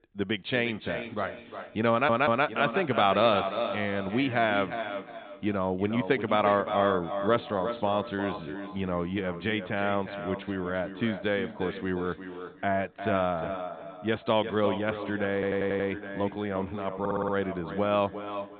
the big chains have, right? You know, and I, I think about us, and we have, you know, when you think about our our restaurant sponsors, you know, you have J Towns, which we were at Tuesday. Of course, we were at uh, Yes Doll Grill yesterday, locally owned and operated as well.